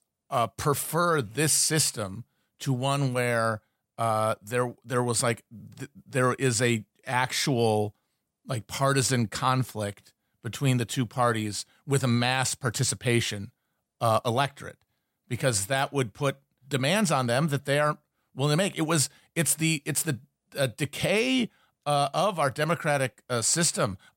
uh, prefer this system to one where uh, there, there was like, th- there is a actual like partisan conflict between the two parties with a mass participation uh, electorate, because that would put demands on them that they aren't willing to make. It was, it's the, it's the uh, decay of, uh, of our democratic uh, system